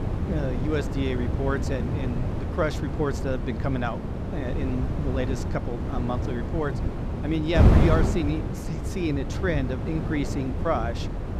USDA reports and, and the crush reports that have been coming out uh, in the latest couple uh, monthly reports. I mean, yeah, we are seeing see, seeing a trend of increasing crush.